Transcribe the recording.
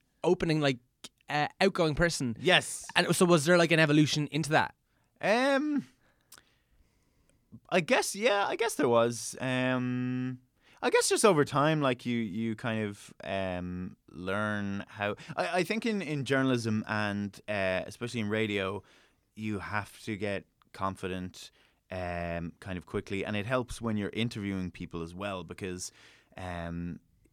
opening like uh, outgoing person. Yes. And so was there like an evolution into that? Um I guess yeah. I guess there was. Um, I guess just over time, like you, you kind of um, learn how. I, I think in in journalism and uh, especially in radio, you have to get confident um, kind of quickly, and it helps when you're interviewing people as well because um